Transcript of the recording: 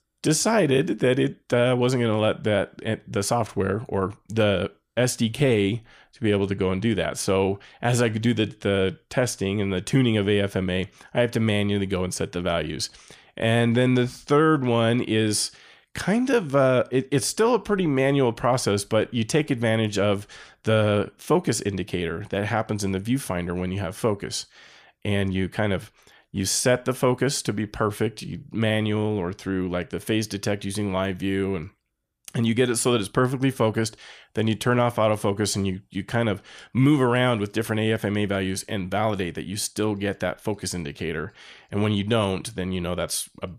Decided that it uh, wasn't going to let that the software or the SDK to be able to go and do that. So, as I could do the, the testing and the tuning of AFMA, I have to manually go and set the values. And then the third one is kind of, uh, it, it's still a pretty manual process, but you take advantage of the focus indicator that happens in the viewfinder when you have focus. And you kind of you set the focus to be perfect, you manual or through like the phase detect using live view, and and you get it so that it's perfectly focused. Then you turn off autofocus and you you kind of move around with different AFMA values and validate that you still get that focus indicator. And when you don't, then you know that's a